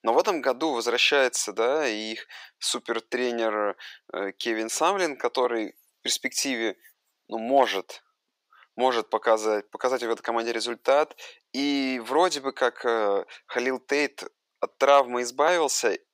Но в этом году возвращается, да, их супертренер э, Кевин Самлин, который в перспективе ну, может, может показать, показать в этой команде результат, и вроде бы как э, Халил Тейт от травмы избавился,